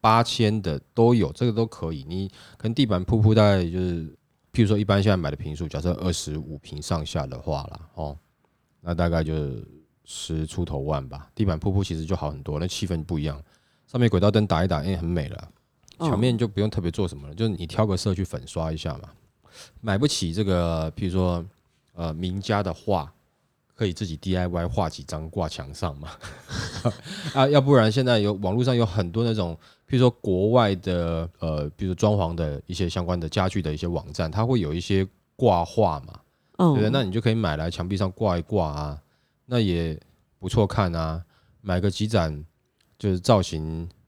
八千的都有，这个都可以。你跟地板铺铺大概就是，譬如说一般现在买的平数，假设二十五平上下的话啦，哦，那大概就十出头万吧。地板铺铺其实就好很多，那气氛不一样。上面轨道灯打一打，因、欸、为很美了。墙面就不用特别做什么了，oh. 就是你挑个色去粉刷一下嘛。买不起这个，比如说呃名家的画，可以自己 DIY 画几张挂墙上嘛。啊，要不然现在有网络上有很多那种，比如说国外的呃，比如装潢的一些相关的家具的一些网站，它会有一些挂画嘛。Oh. 对，那你就可以买来墙壁上挂一挂啊，那也不错看啊。买个几盏。就是造型